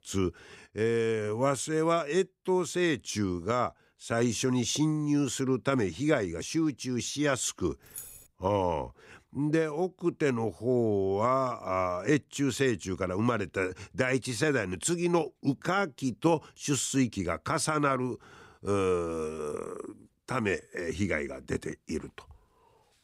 つ、えー、和生は越冬成虫が最初に侵入するため被害が集中しやすく。ああで奥手の方はああ越中成虫から生まれた第一世代の次の羽化期と出水期が重なるため被害が出ていると